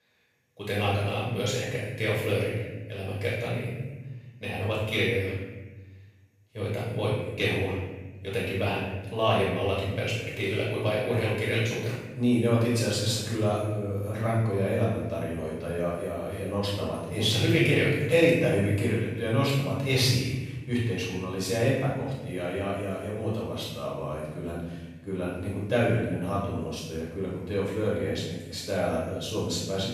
kuten aikanaan myös ehkä Theo Fleurin elämänkerta, niin nehän ovat kirjoja, joita voi kehua jotenkin vähän laajemmallakin perspektiivillä kuin vain urheilukirjallisuutena. Niin, ne ovat itse asiassa kyllä rankkoja elämäntarinoita ja, ja, ja nostavat esiin. Mutta hyvin erittäin hyvin kirjoitettu ja nostavat esiin yhteiskunnallisia epäkohtia ja, ja, ja muuta vastaavaa. Että kyllähän, kyllä niin kuin täydellinen hatunnosto, ja kyllä kun Teo Flöriä esimerkiksi täällä Suomessa pääsi